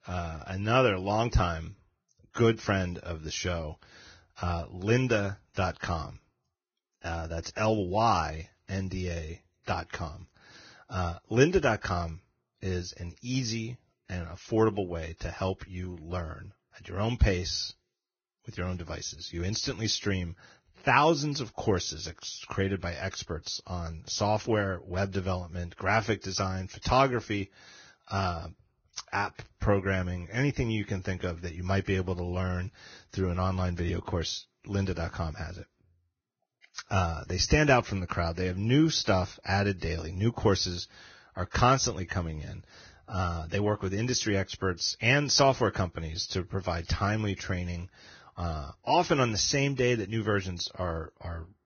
Uh, another longtime good friend of the show uh linda.com uh, that's l-y-n-d-a.com uh, lynda.com is an easy and affordable way to help you learn at your own pace with your own devices. You instantly stream thousands of courses ex- created by experts on software, web development, graphic design, photography, uh, app programming, anything you can think of that you might be able to learn through an online video course. Lynda.com has it. Uh, they stand out from the crowd. They have new stuff added daily. New courses are constantly coming in. Uh, they work with industry experts and software companies to provide timely training, uh, often on the same day that new versions are, are